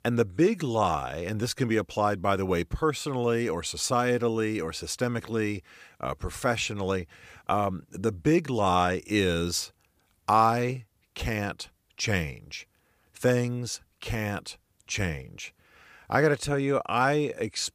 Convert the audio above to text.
And the big lie, and this can be applied, by the way, personally or societally or systemically, uh, professionally, um, the big lie is I can't change. Things can't change. I got to tell you, I